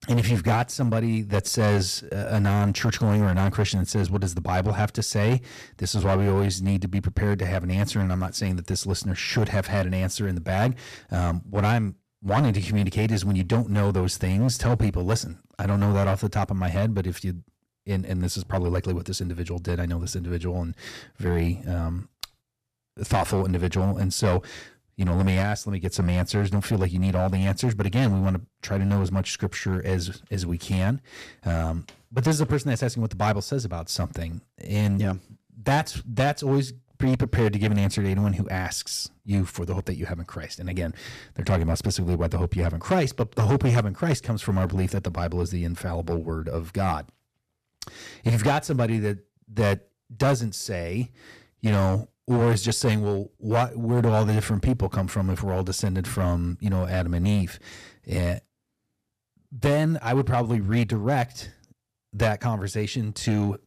And if you've got somebody that says, a non church going or a non Christian that says, What does the Bible have to say? This is why we always need to be prepared to have an answer. And I'm not saying that this listener should have had an answer in the bag. Um, what I'm wanting to communicate is when you don't know those things, tell people, Listen, I don't know that off the top of my head, but if you, and, and this is probably likely what this individual did, I know this individual and very um, thoughtful individual. And so you know let me ask let me get some answers don't feel like you need all the answers but again we want to try to know as much scripture as as we can um, but this is a person that's asking what the bible says about something and yeah that's that's always be prepared to give an answer to anyone who asks you for the hope that you have in christ and again they're talking about specifically what the hope you have in christ but the hope we have in christ comes from our belief that the bible is the infallible word of god if you've got somebody that that doesn't say you know or is just saying, well, what, Where do all the different people come from if we're all descended from, you know, Adam and Eve? And then I would probably redirect that conversation to,